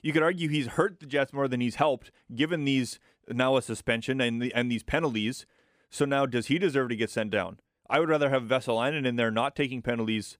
You could argue he's hurt the Jets more than he's helped given these now a suspension and the, and these penalties. So now does he deserve to get sent down? I would rather have Veselainen in there not taking penalties